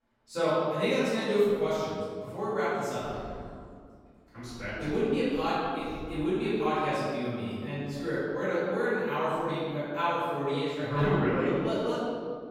So I think that's going to do it for questions. Before we wrap this up. I'm spent. It wouldn't be a pod. It, it wouldn't be a podcast with you and me. And screw it. We're at a we're at an hour forty uh, hour forty ish right Are now. Are we really? But